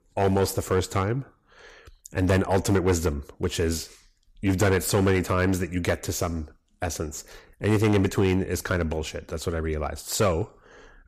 almost the first time and then ultimate wisdom which is you've done it so many times that you get to some essence anything in between is kind of bullshit that's what i realized so